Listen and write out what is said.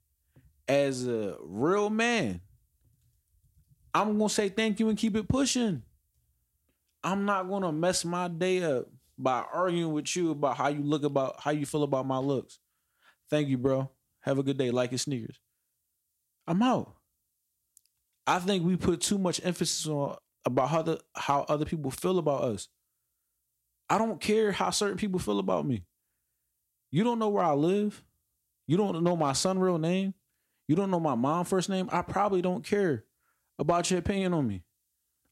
as a real man, I'm gonna say thank you and keep it pushing. I'm not gonna mess my day up by arguing with you about how you look about how you feel about my looks. Thank you, bro. Have a good day. Like his sneakers. I'm out. I think we put too much emphasis on about how the how other people feel about us. I don't care how certain people feel about me. You don't know where I live. You don't know my son' real name. You don't know my mom' first name. I probably don't care about your opinion on me.